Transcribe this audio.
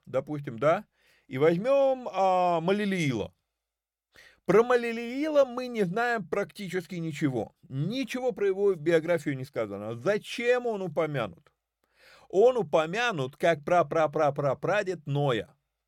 допустим, да, и возьмем а, Малилиила. Про Малилиила мы не знаем практически ничего. Ничего про его биографию не сказано. Зачем он упомянут? Он упомянут как пра-пра-пра-пра-прадед Ноя.